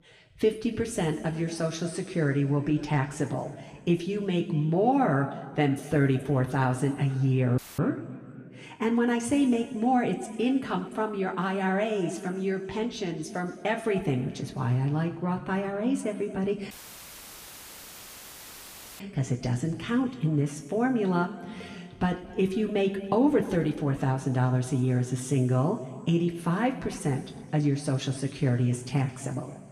of your Social Security will be taxable. If you make more than $34,000 a year, and when I say make more, it's income from your IRAs, from your pensions, from everything, which is why I like Roth IRAs, everybody, because it doesn't count in this formula. But if you make over $34,000 a year as a single, 85% of your Social Security is taxable.